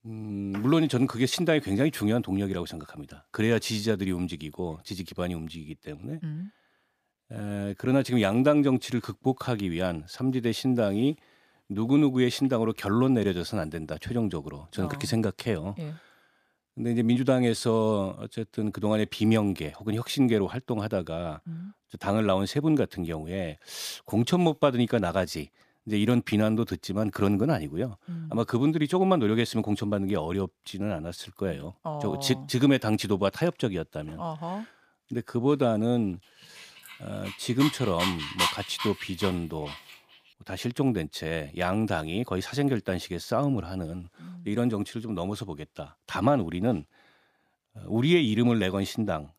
음 물론이 저는 그게 신당이 굉장히 중요한 동력이라고 생각합니다. 그래야 지지자들이 움직이고 지지 기반이 움직이기 때문에. 음. 에, 그러나 지금 양당 정치를 극복하기 위한 3지대 신당이 누구 누구의 신당으로 결론 내려져서는안 된다. 최종적으로 저는 어. 그렇게 생각해요. 그런데 예. 이제 민주당에서 어쨌든 그 동안의 비명계 혹은 혁신계로 활동하다가 음. 당을 나온 세분 같은 경우에 공천 못 받으니까 나가지. 이제 이런 제이 비난도 듣지만 그런 건 아니고요. 음. 아마 그분들이 조금만 노력했으면 공천받는 게 어렵지는 않았을 거예요. 어. 저, 지, 지금의 당지도부와 타협적이었다면. 어허. 근데 그보다는 어, 지금처럼 뭐 가치도 비전도 다 실종된 채 양당이 거의 사생결단식의 싸움을 하는 음. 이런 정치를 좀 넘어서 보겠다. 다만 우리는 우리의 이름을 내건 신당